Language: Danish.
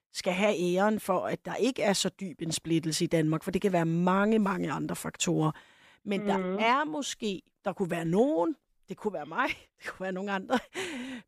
skal have æren for, at der ikke er så dyb en splittelse i Danmark, for det kan være mange, mange andre faktorer. Men mm-hmm. der er måske, der kunne være nogen, det kunne være mig, det kunne være nogen andre,